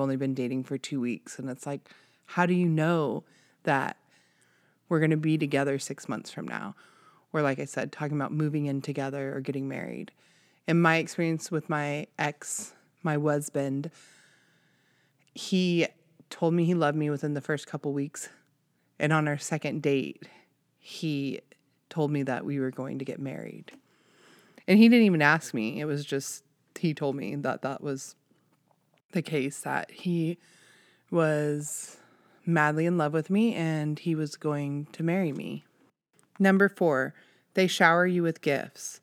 only been dating for two weeks. And it's like, how do you know that we're going to be together six months from now? Or, like I said, talking about moving in together or getting married. In my experience with my ex, my husband, he told me he loved me within the first couple weeks. And on our second date, he told me that we were going to get married. And he didn't even ask me. It was just he told me that that was the case that he was madly in love with me and he was going to marry me. Number four, they shower you with gifts.